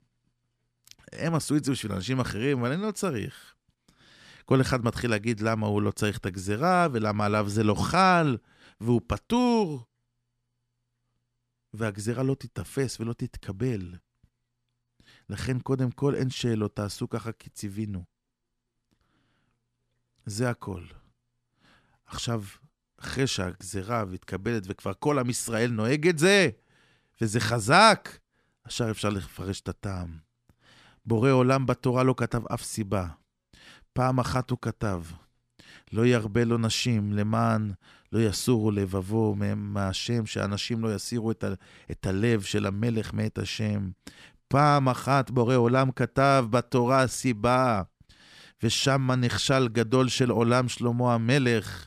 הם עשו את זה בשביל אנשים אחרים, אבל אני לא צריך. כל אחד מתחיל להגיד למה הוא לא צריך את הגזירה, ולמה עליו זה לא חל, והוא פטור, והגזירה לא תיתפס ולא תתקבל. לכן, קודם כל, אין שאלות, תעשו ככה, כי ציווינו. זה הכל. עכשיו, אחרי שהגזירה מתקבלת, וכבר כל עם ישראל נוהג את זה, וזה חזק, אשר אפשר לפרש את הטעם. בורא עולם בתורה לא כתב אף סיבה. פעם אחת הוא כתב, לא ירבה לו לא נשים, למען לא יסורו לבבו מהשם, שאנשים לא יסירו את, ה- את הלב של המלך מאת השם. פעם אחת בורא עולם כתב בתורה סיבה, ושם הנכשל גדול של עולם שלמה המלך.